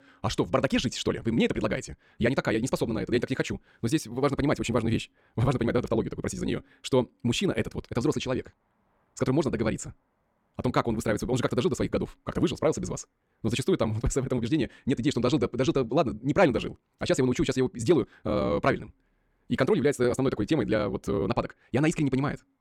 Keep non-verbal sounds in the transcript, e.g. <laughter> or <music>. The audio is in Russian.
а что, в бардаке жить, что ли? Вы мне это предлагаете? Я не такая, я не способна на это, я так не хочу. Но здесь важно понимать очень важную вещь. Важно понимать, да, давтологию такую, простите за нее, что мужчина этот вот это взрослый человек с которым можно договориться о том, как он выстраивает, свои... он же как-то дожил до своих годов, как-то выжил, справился без вас, но зачастую там <laughs> в этом убеждении нет идеи, что он дожил, дожил-то, ладно, неправильно дожил, а сейчас я его научу, сейчас я его сделаю правильным. И контроль является основной такой темой для вот нападок, и она искренне не понимает,